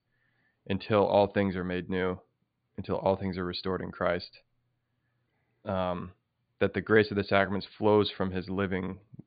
until all things are made new until all things are restored in christ um that the grace of the sacraments flows from his living